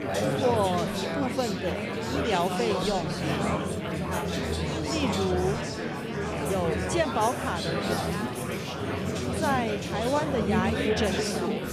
或一部分的医疗费用，例如。有健保卡的人，在台湾的牙医诊所